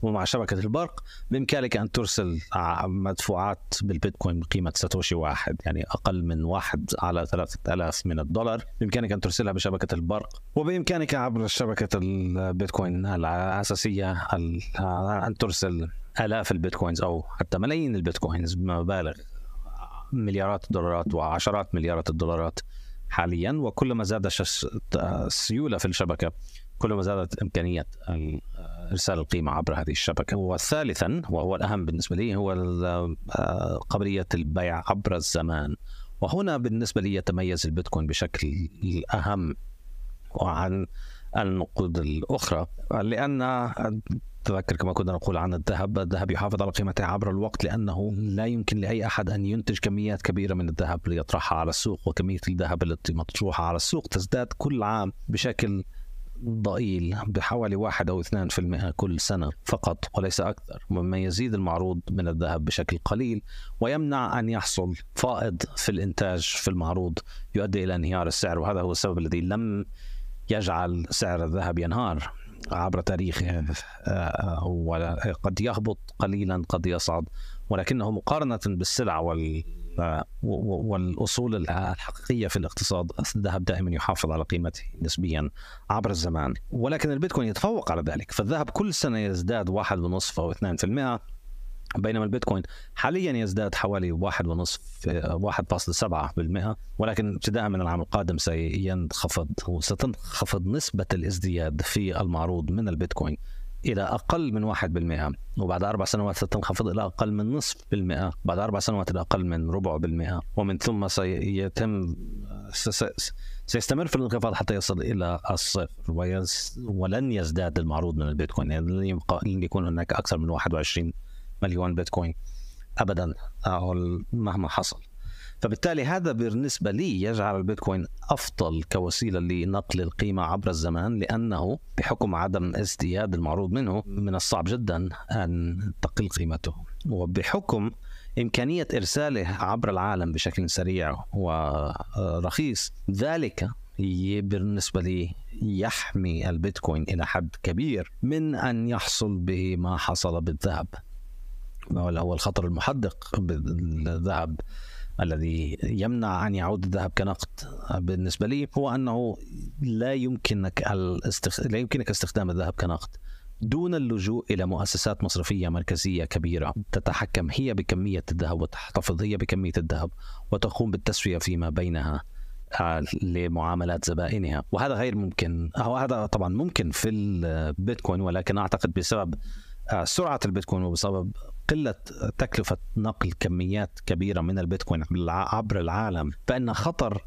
ومع شبكة البرق بإمكانك أن ترسل مدفوعات بالبيتكوين بقيمة ساتوشي واحد يعني أقل من واحد على ثلاثة ألاف من الدولار بإمكانك أن ترسلها بشبكة البرق وبإمكانك عبر شبكة البيتكوين الأساسية أن ترسل آلاف البيتكوينز أو حتى ملايين البيتكوينز بمبالغ مليارات الدولارات وعشرات مليارات الدولارات حاليا وكلما زاد السيوله في الشبكه كلما زادت امكانيه ارسال القيمه عبر هذه الشبكه. وثالثا وهو الأهم بالنسبه لي هو قابلية البيع عبر الزمان. وهنا بالنسبه لي يتميز البيتكوين بشكل أهم وعن النقود الأخرى لأن تذكر كما كنا نقول عن الذهب الذهب يحافظ على قيمته عبر الوقت لأنه لا يمكن لأي أحد أن ينتج كميات كبيرة من الذهب ليطرحها على السوق وكمية الذهب التي مطروحة على السوق تزداد كل عام بشكل ضئيل بحوالي واحد أو اثنان في المئة كل سنة فقط وليس أكثر مما يزيد المعروض من الذهب بشكل قليل ويمنع أن يحصل فائض في الإنتاج في المعروض يؤدي إلى انهيار السعر وهذا هو السبب الذي لم يجعل سعر الذهب ينهار عبر تاريخه قد يهبط قليلا قد يصعد ولكنه مقارنة بالسلع والأصول الحقيقية في الاقتصاد الذهب دائما يحافظ على قيمته نسبيا عبر الزمان ولكن البيتكوين يتفوق على ذلك فالذهب كل سنة يزداد واحد ونصف أو 2% في بينما البيتكوين حاليا يزداد حوالي واحد ونصف واحد ولكن ابتداء من العام القادم سينخفض وستنخفض نسبة الازدياد في المعروض من البيتكوين إلى أقل من واحد بالمئة وبعد أربع سنوات ستنخفض إلى أقل من نصف بالمئة بعد أربع سنوات إلى أقل من ربع بالمئة ومن ثم سيتم سيستمر في الانخفاض حتى يصل إلى الصفر ولن يزداد المعروض من البيتكوين لن يعني يبقى لن يكون هناك أكثر من واحد وعشرين مليون بيتكوين أبدا مهما حصل فبالتالي هذا بالنسبة لي يجعل البيتكوين أفضل كوسيلة لنقل القيمة عبر الزمان لأنه بحكم عدم ازدياد المعروض منه من الصعب جدا أن تقل قيمته وبحكم إمكانية إرساله عبر العالم بشكل سريع ورخيص ذلك بالنسبة لي يحمي البيتكوين إلى حد كبير من أن يحصل به ما حصل بالذهب ولا هو الخطر المحدق بالذهب الذي يمنع أن يعود الذهب كنقد بالنسبه لي هو انه لا يمكنك لا يمكنك استخدام الذهب كنقد دون اللجوء الى مؤسسات مصرفيه مركزيه كبيره تتحكم هي بكميه الذهب وتحتفظ هي بكميه الذهب وتقوم بالتسويه فيما بينها لمعاملات زبائنها وهذا غير ممكن أو هذا طبعا ممكن في البيتكوين ولكن اعتقد بسبب سرعه البيتكوين وبسبب قلة تكلفة نقل كميات كبيرة من البيتكوين عبر العالم فإن خطر